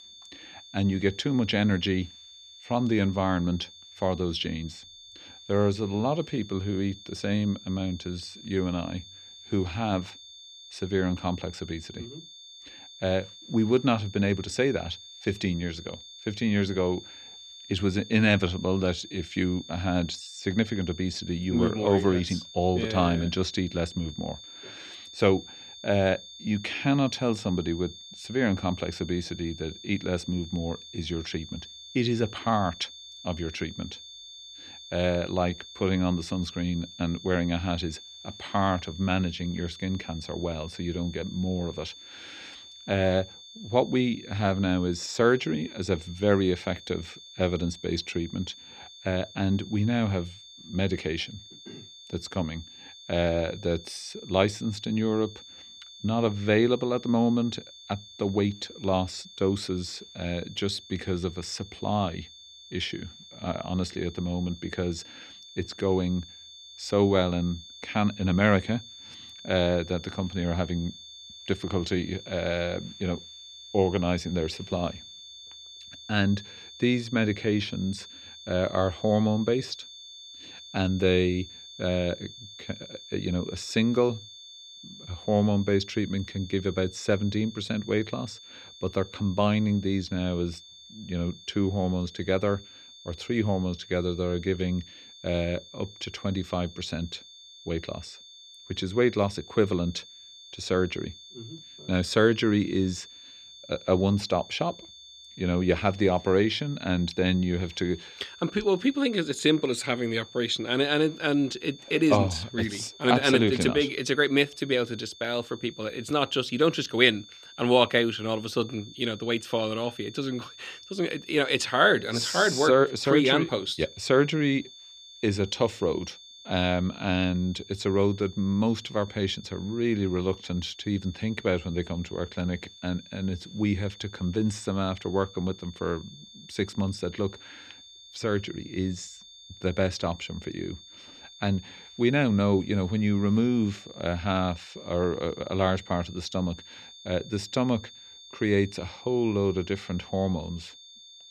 and you get too much energy. From the environment for those genes. There is a lot of people who eat the same amount as you and I who have severe and complex obesity. Mm-hmm. Uh, we would not have been able to say that 15 years ago. 15 years ago, it was inevitable that if you had significant obesity, you move were overeating less. all yeah, the time yeah, yeah. and just eat less, move more. So uh, you cannot tell somebody with severe and complex obesity that eat less, move more is your treatment. It is a part of your treatment. Uh, like putting on the sunscreen and wearing a hat is a part of managing your skin cancer well so you don't get more of it. Uh, what we have now is surgery as a very effective evidence based treatment. Uh, and we now have medication that's coming uh, that's licensed in Europe. Not available at the moment at the weight loss doses, uh, just because of a supply issue, uh, honestly, at the moment, because it's going so well in can in America uh, that the company are having difficulty uh, you know organizing their supply. And these medications uh, are hormone based, and they uh, you know, a single, a hormone-based treatment can give about 17% weight loss but they're combining these now as you know two hormones together or three hormones together that are giving uh, up to 25% weight loss which is weight loss equivalent to surgery mm-hmm. right. now surgery is a, a one-stop shop you know, you have the operation, and then you have to. And pe- well, people think it's as simple as having the operation, and it, and it, and it it isn't oh, really. It's and and it, it's not. a big, it's a great myth to be able to dispel for people. It's not just you don't just go in and walk out, and all of a sudden you know the weight's fallen off you. It doesn't it doesn't it, you know it's hard and it's hard work. Sur- pre- and post. Yeah, surgery is a tough road. Um, and it's a road that most of our patients are really reluctant to even think about when they come to our clinic. And, and it's we have to convince them after working with them for six months that look, surgery is the best option for you. And we now know, you know when you remove a half or a large part of the stomach, uh, the stomach creates a whole load of different hormones.